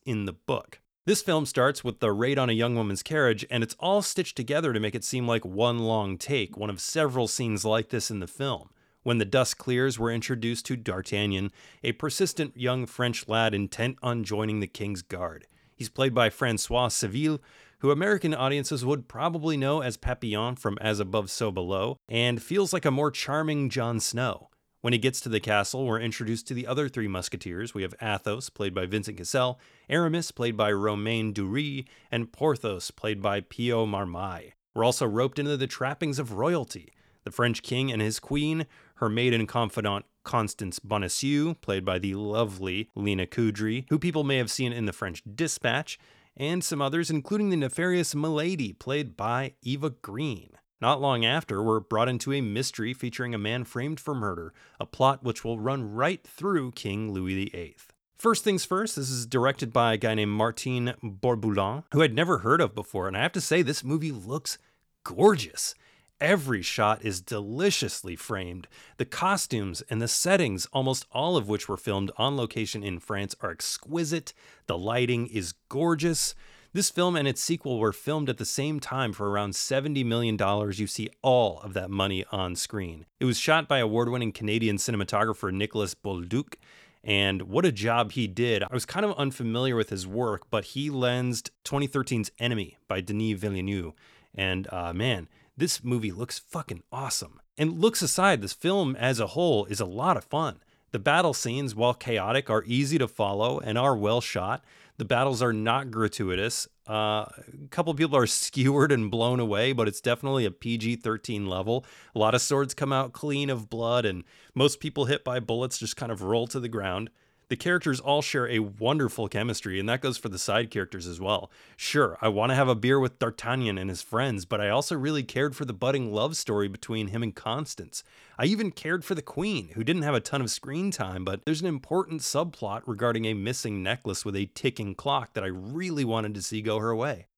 in the book this film starts with the raid on a young woman's carriage and it's all stitched together to make it seem like one long take one of several scenes like this in the film when the dust clears we're introduced to d'artagnan a persistent young french lad intent on joining the king's guard he's played by françois seville who American audiences would probably know as Papillon from As Above, So Below, and feels like a more charming John Snow when he gets to the castle. We're introduced to the other three musketeers. We have Athos, played by Vincent Cassel, Aramis, played by Romain Duris, and Porthos, played by Pio Marmaï. We're also roped into the trappings of royalty: the French king and his queen, her maiden confidant Constance Bonacieux, played by the lovely Lena Coudry, who people may have seen in the French Dispatch. And some others, including the nefarious Milady, played by Eva Green. Not long after, we're brought into a mystery featuring a man framed for murder, a plot which will run right through King Louis VIII. First things first, this is directed by a guy named Martin Bourboulon, who I'd never heard of before, and I have to say, this movie looks gorgeous. Every shot is deliciously framed. The costumes and the settings, almost all of which were filmed on location in France, are exquisite. The lighting is gorgeous. This film and its sequel were filmed at the same time for around $70 million. You see all of that money on screen. It was shot by award winning Canadian cinematographer Nicolas Bolduc, and what a job he did. I was kind of unfamiliar with his work, but he lensed 2013's Enemy by Denis Villeneuve, and uh, man, this movie looks fucking awesome and looks aside this film as a whole is a lot of fun the battle scenes while chaotic are easy to follow and are well shot the battles are not gratuitous uh, a couple of people are skewered and blown away but it's definitely a pg-13 level a lot of swords come out clean of blood and most people hit by bullets just kind of roll to the ground the characters all share a wonderful chemistry, and that goes for the side characters as well. Sure, I want to have a beer with D'Artagnan and his friends, but I also really cared for the budding love story between him and Constance. I even cared for the Queen, who didn't have a ton of screen time, but there's an important subplot regarding a missing necklace with a ticking clock that I really wanted to see go her way.